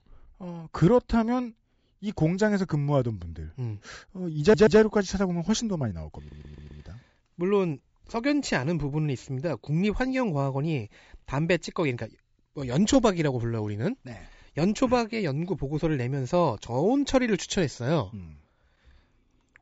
어, 그렇다면 이 공장에서 근무하던 분들 음. 어, 이 자료까지 찾아보면 훨씬 더 많이 나올 겁니다. 물론 석연치 않은 부분은 있습니다. 국립환경과학원이 담배찌꺼기, 그러니까 연초박이라고 불러, 우리는. 연초박의 연구보고서를 내면서 저온처리를 추천했어요. 음.